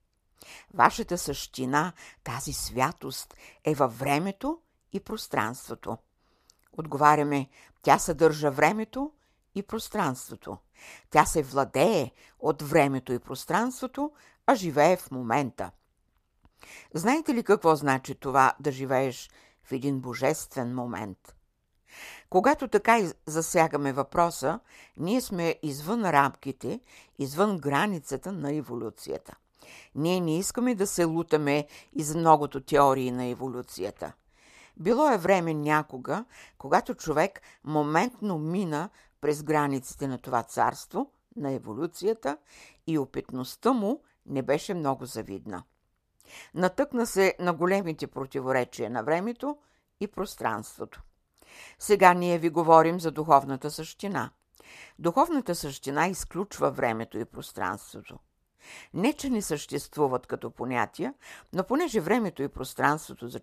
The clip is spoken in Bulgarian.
Вашата същина, тази святост, е във времето и пространството. Отговаряме, тя съдържа времето и пространството. Тя се владее от времето и пространството, а живее в момента. Знаете ли какво значи това да живееш в един божествен момент? Когато така засягаме въпроса, ние сме извън рамките, извън границата на еволюцията. Ние не искаме да се лутаме из многото теории на еволюцията. Било е време някога, когато човек моментно мина през границите на това царство, на еволюцията, и опитността му не беше много завидна. Натъкна се на големите противоречия на времето и пространството. Сега ние ви говорим за духовната същина. Духовната същина изключва времето и пространството. Не, че не съществуват като понятия, но понеже времето и пространството за